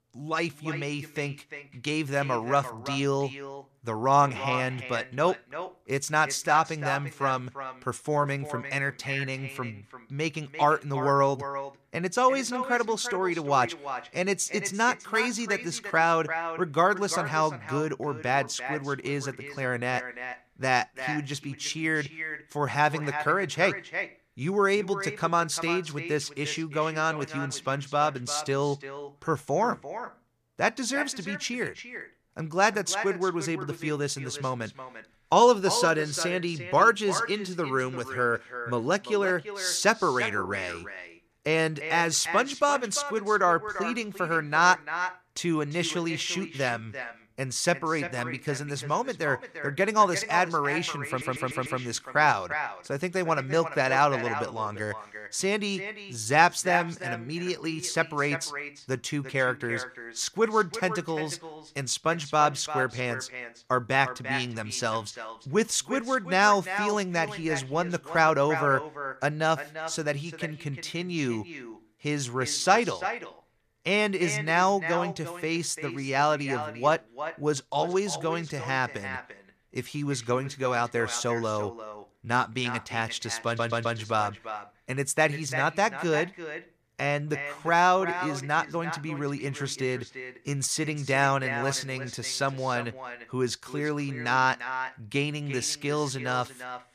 life you may think gave them a rough deal, the wrong hand, but nope, it's not stopping them from performing, from entertaining, from making art in the world. And it's always an incredible story to watch. And it's it's not crazy that this crowd, regardless on how good or bad Squidward is at the clarinet, that he would just be cheered for having the courage. Hey, you were able to come on stage with this issue going on with you and Spongebob and still perform. That deserves to be cheered. I'm glad that Squidward was able to feel this in this moment. All of the sudden, Sandy barges into the room with her molecular separator ray. And as SpongeBob and Squidward are pleading for her not to initially shoot them and separate them, because in this moment they're they're getting all this admiration from this crowd. So I think they want to milk that out a little bit longer. Sandy zaps them and immediately separates the two characters. Squidward Tentacles and SpongeBob SquarePants are back to being themselves. With Squidward now feeling that he has won the crowd over enough so that he can continue. His recital and is now going to face the reality of what was always going to happen if he was going to go out there solo, not being attached to SpongeBob. And it's that he's not that good, and the crowd is not going to be really interested in sitting down and listening to someone who is clearly not gaining the skills enough